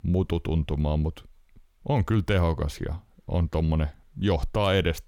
mututuntumaan, mutta on kyllä tehokas, ja on tuommoinen, johtaa edes